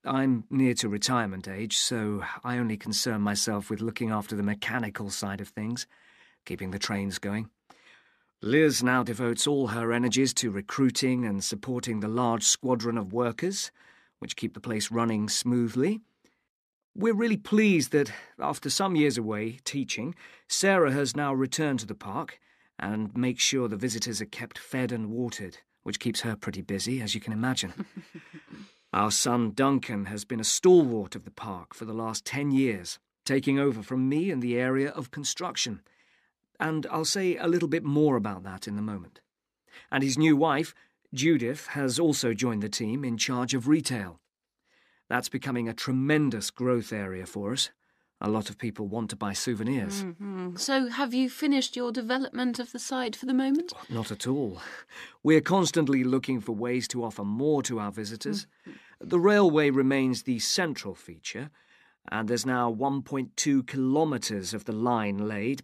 I'm near to retirement age, so I only concern myself with looking after the mechanical side of things, keeping the trains going. Liz now devotes all her energies to recruiting and supporting the large squadron of workers which keep the place running smoothly we're really pleased that after some years away teaching sarah has now returned to the park and makes sure the visitors are kept fed and watered which keeps her pretty busy as you can imagine our son duncan has been a stalwart of the park for the last ten years taking over from me in the area of construction and i'll say a little bit more about that in a moment and his new wife Judith has also joined the team in charge of retail. That's becoming a tremendous growth area for us. A lot of people want to buy souvenirs. Mm-hmm. So, have you finished your development of the site for the moment? Not at all. We're constantly looking for ways to offer more to our visitors. Mm-hmm. The railway remains the central feature, and there's now 1.2 kilometres of the line laid,